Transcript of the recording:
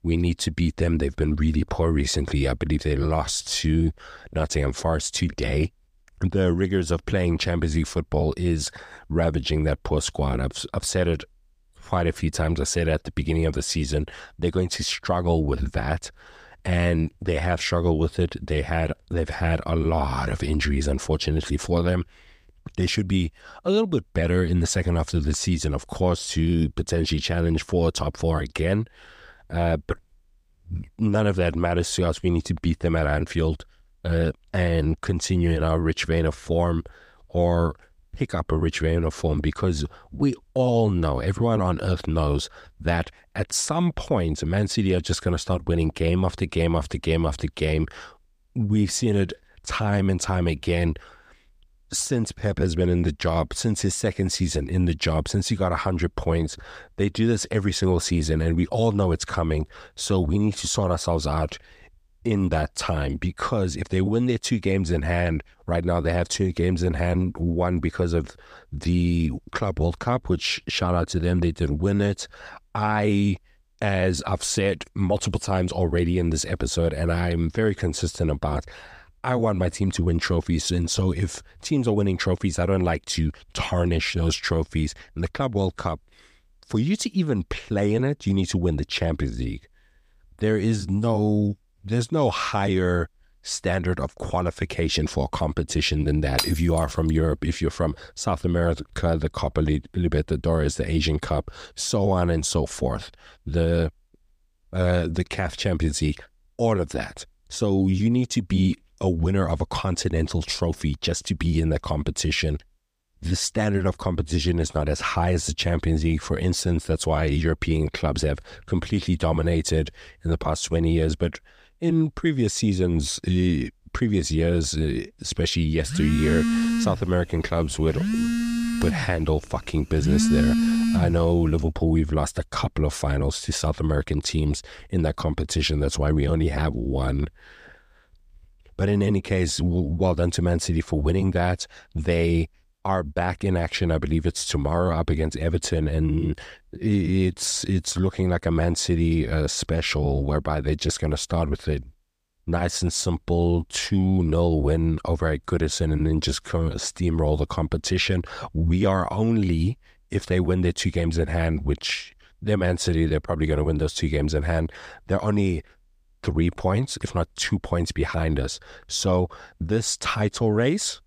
We need to beat them. They've been really poor recently. I believe they lost to Nottingham Forest today. The rigors of playing Champions League football is ravaging that poor squad. I've, I've said it quite a few times. I said it at the beginning of the season they're going to struggle with that. And they have struggled with it. They had, they've had a lot of injuries, unfortunately for them. They should be a little bit better in the second half of the season, of course, to potentially challenge for a top four again. Uh, but none of that matters to us. We need to beat them at Anfield uh, and continue in our rich vein of form, or. Pick up a rich reign of form because we all know, everyone on earth knows, that at some point, Man City are just going to start winning game after game after game after game. We've seen it time and time again since Pep has been in the job, since his second season in the job, since he got 100 points. They do this every single season, and we all know it's coming. So we need to sort ourselves out in that time because if they win their two games in hand right now they have two games in hand one because of the club world cup which shout out to them they did win it I as I've said multiple times already in this episode and I'm very consistent about I want my team to win trophies and so if teams are winning trophies I don't like to tarnish those trophies in the club world cup for you to even play in it you need to win the Champions League. There is no there's no higher standard of qualification for a competition than that. If you are from Europe, if you're from South America, the Copa Libertadores, Le- the Asian Cup, so on and so forth, the, uh, the CAF Champions League, all of that. So you need to be a winner of a continental trophy just to be in the competition. The standard of competition is not as high as the Champions League. For instance, that's why European clubs have completely dominated in the past 20 years, but in previous seasons previous years especially yesteryear South American clubs would would handle fucking business there I know Liverpool we've lost a couple of finals to South American teams in that competition that's why we only have one but in any case well, well done to Man City for winning that they, are back in action. I believe it's tomorrow up against Everton. And it's it's looking like a Man City uh, special whereby they're just going to start with a nice and simple 2 0 win over at Goodison and then just co- steamroll the competition. We are only, if they win their two games at hand, which they Man City, they're probably going to win those two games at hand. They're only three points, if not two points behind us. So this title race.